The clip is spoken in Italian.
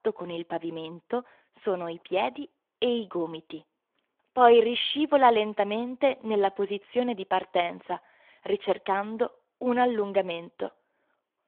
con il pavimento sono i piedi. E I gomiti. Poi riscivola lentamente nella posizione di partenza, ricercando un allungamento.